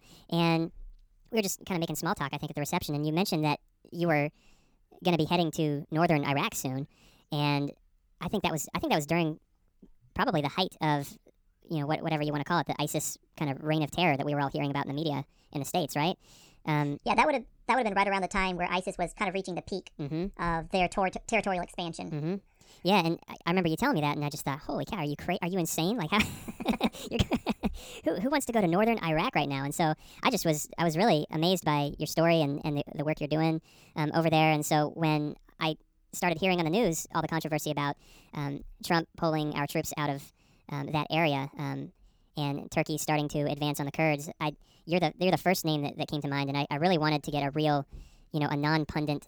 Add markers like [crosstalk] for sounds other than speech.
and we were just kind of making small talk, I think, at the reception. And you mentioned that you were going to be heading to northern Iraq soon, and I think that was, I think that was during. Probably the height of, you know, what whatever you want to call it, the ISIS kind of reign of terror that we were all hearing about in the media, in the states, right? Um, yeah, that would have that would have been right around the time where ISIS was kind of reaching the peak mm-hmm. of their tor- ter- territorial expansion. Mm-hmm. Yeah, and I, I remember you telling me that and I just thought, "Holy cow, are you cra- are you insane? Like how you're [laughs] [laughs] [laughs] who who wants to go to northern Iraq right now?" And so I just was I was really amazed by your story and and the the work you're doing um, over there and so when I started hearing on the news all the controversy about um, Trump pulling our troops out of um, that area um and Turkey starting to advance on the Kurds, I, you're the you're the first name that, that came to mind, and I, I really wanted to get a real, you know, a non pundant,